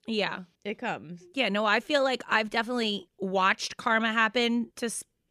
Yeah, it comes. Yeah, no, I feel like I've definitely watched karma happen to